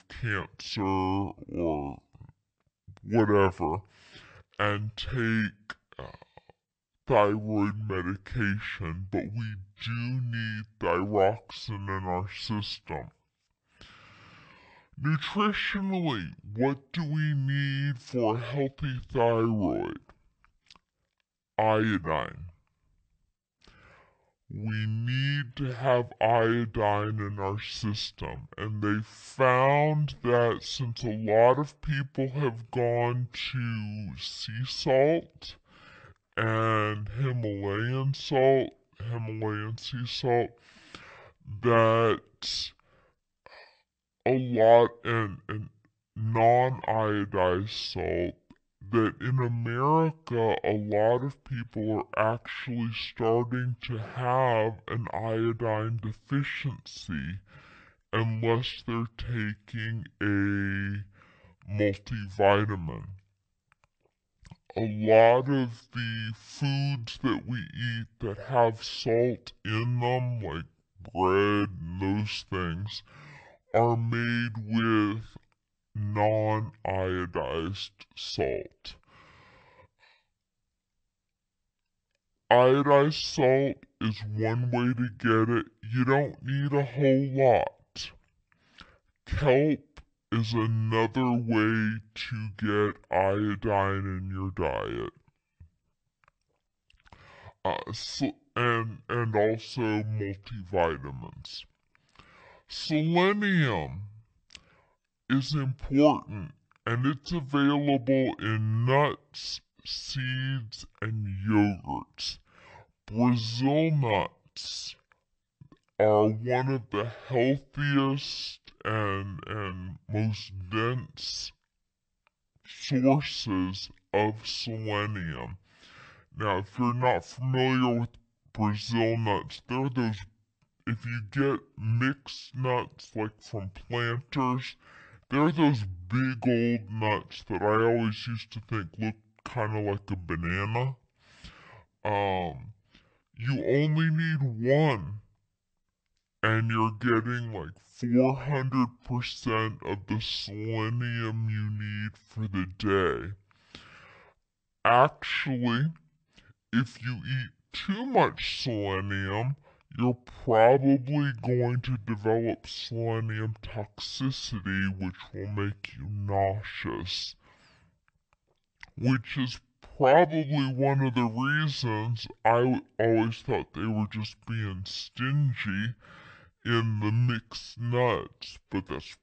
cancer or whatever and take thyroid medication, but we do need thyroxin in our system. Nutritionally, what do we need for a healthy thyroid? Iodine we need to have iodine in our system and they found that since a lot of people have gone to sea salt and Himalayan salt, Himalayan sea salt that a lot and, and non-iodized salt that in America a lot of people are actually starting to have an iodine deficiency unless they're taking a multivitamin a lot of the foods that we eat that have salt in them like bread and those things are made with Non iodized salt. Iodized salt is one way to get it. You don't need a whole lot. Kelp is another way to get iodine in your diet uh, so, and, and also multivitamins. Selenium is important and it's available in nuts, seeds, and yogurts. Brazil nuts are one of the healthiest and, and most dense sources of selenium. Now, if you're not familiar with Brazil nuts, they're those, if you get mixed nuts like from planters, they're those big old nuts that I always used to think looked kind of like a banana. Um, you only need one and you're getting like 400% of the selenium you need for the day. Actually, if you eat too much selenium, you're probably going to develop selenium toxicity, which will make you nauseous which is probably one of the reasons i always thought they were just being stingy in the mixed nuts but that's